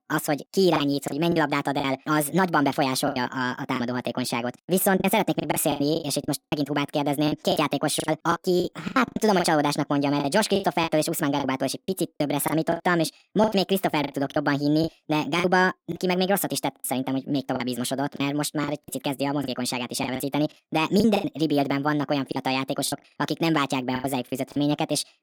az, hogy ki irányít, hogy mennyi labdát ad el, az nagyban befolyásolja a, a támadó hatékonyságot. Viszont én szeretnék még beszélni, és itt most megint hubát kérdezném, két játékosról, aki hát nem tudom, hogy csalódásnak mondja, mert de Josh christopher és Usman Garubától is egy picit többre számítottam, és most még christopher tudok jobban hinni, de Garuba neki meg még rosszat is tett, azt szerintem, hogy még tovább izmosodott, mert most már egy picit kezdi a mozgékonyságát is elveszíteni de minden rebuildben vannak olyan fiatal játékosok, akik nem váltják be a hozzájuk fűzött reményeket, és